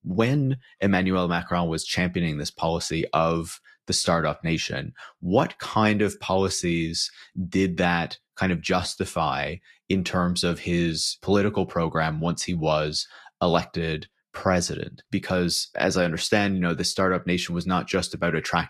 when Emmanuel Macron was championing this policy of the startup nation what kind of policies did that kind of justify in terms of his political program once he was elected president because as i understand you know the startup nation was not just about